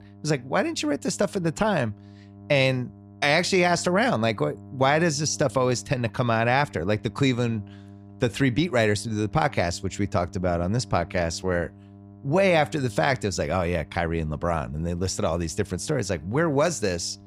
it was like, "Why didn't you write this stuff at the time?" And I actually asked around, like, "Why does this stuff always tend to come out after?" Like the Cleveland, the three beat writers who do the podcast, which we talked about on this podcast, where way after the fact, it was like, "Oh yeah, Kyrie and LeBron," and they listed all these different stories. Like, where was this?